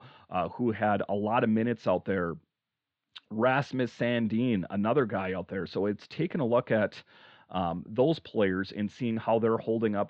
who had a lot of minutes out there. Rasmus Sandine, another guy out there. So it's taking a look at um, those players and seeing how they're holding up